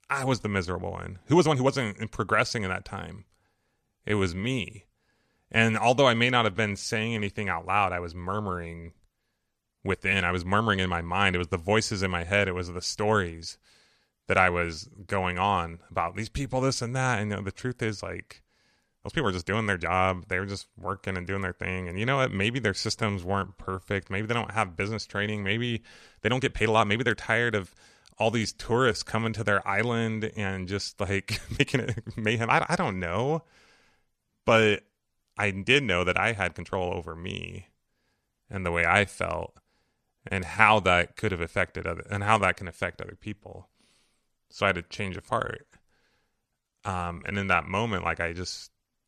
i was the miserable one who was the one who wasn't progressing in that time it was me and although i may not have been saying anything out loud i was murmuring Within, I was murmuring in my mind. It was the voices in my head. It was the stories that I was going on about these people, this and that. And you know, the truth is, like, those people are just doing their job. They were just working and doing their thing. And you know what? Maybe their systems weren't perfect. Maybe they don't have business training. Maybe they don't get paid a lot. Maybe they're tired of all these tourists coming to their island and just like making it mayhem. I, I don't know. But I did know that I had control over me and the way i felt and how that could have affected other and how that can affect other people so i had a change of heart um, and in that moment like i just